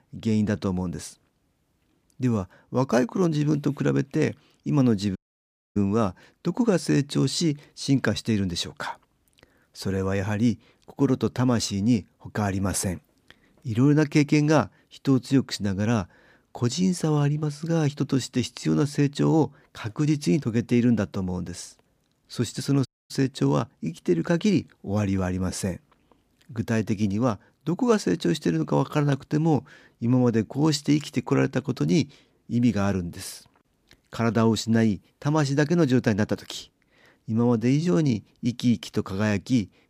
原因だと思うんです。では、若い頃の自分と比べて、今の自分はどこが成長し進化しているんでしょうか。それはやはり、心と魂に他ありません。いろいろな経験が人を強くしながら、個人差はありますが、人として必要な成長を確実に遂げているんだと思うんです。そそしてての成長はは生きている限りりり終わりはありません具体的にはどこが成長しているのか分からなくても今までこうして生きてこられたことに意味があるんです。体を失い魂だけの状態になった時今まで以上に生き生きと輝き